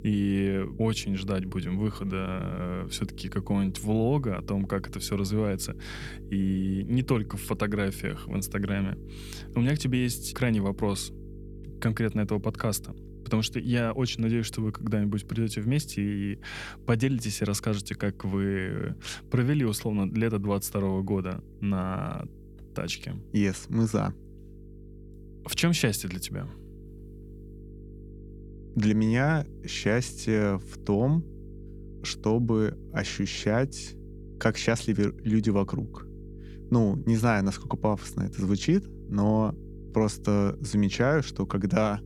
И очень ждать будем выхода все-таки, какого-нибудь влога о том, как это все развивается. И не только в фотографиях в Инстаграме. У меня к тебе есть крайний вопрос, конкретно этого подкаста. Потому что я очень надеюсь, что вы когда-нибудь придете вместе и поделитесь и расскажете, как вы провели условно лето 2022 года на тачке. Yes, мы за. В чем счастье для тебя? Для меня счастье в том, чтобы ощущать, как счастливы люди вокруг. Ну, не знаю, насколько пафосно это звучит, но просто замечаю, что когда